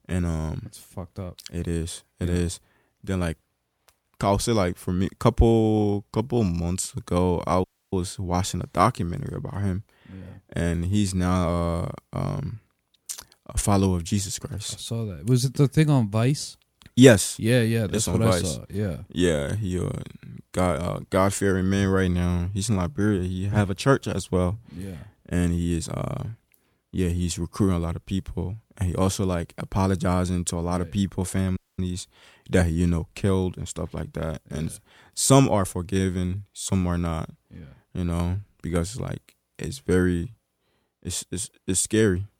and um, it's fucked up. It is. It yeah. is. Then like, I'll say like for me, couple couple months ago, I was watching a documentary about him, Yeah. and he's now uh um follow of Jesus Christ. I saw that. Was it the thing on Vice? Yes. Yeah, yeah, that's what I saw. Yeah. Yeah, He uh, got a uh, God-fearing man right now. He's in Liberia. He have a church as well. Yeah. And he is uh yeah, he's recruiting a lot of people. And he also like apologizing to a lot of right. people, families that he, you know killed and stuff like that. And yeah. some are forgiven, some are not. Yeah. You know, because like it's very it's, it's it's scary. Yeah,